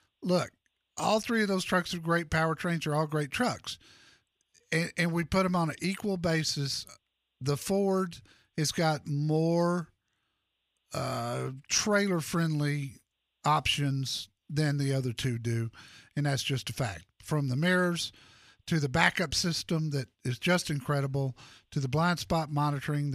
look, all three of those trucks are great powertrains, they're all great trucks, and, and we put them on an equal basis, the Ford has got more uh, trailer friendly options than the other two do. And that's just a fact. From the mirrors to the backup system that is just incredible, to the blind spot monitoring